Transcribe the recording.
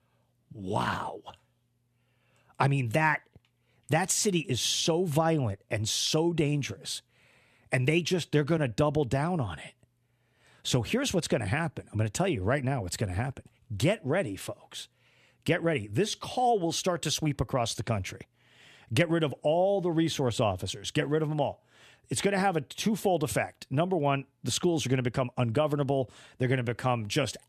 wow I mean that that city is so violent and so dangerous, and they just, they're going to double down on it. So, here's what's going to happen. I'm going to tell you right now what's going to happen. Get ready, folks. Get ready. This call will start to sweep across the country. Get rid of all the resource officers, get rid of them all. It's going to have a twofold effect. Number one, the schools are going to become ungovernable, they're going to become just